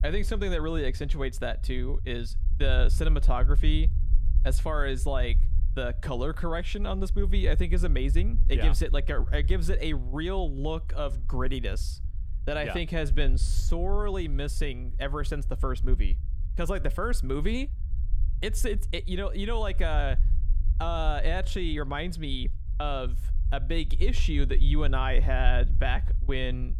I think something that really accentuates that too is the cinematography as far as like, the color correction on this movie, I think is amazing. It yeah. gives it like a, it gives it a real look of grittiness that I yeah. think has been sorely missing ever since the first movie. Cause like the first movie it's, it's, it, you know, you know, like, uh, uh, it actually reminds me of a big issue that you and I had back when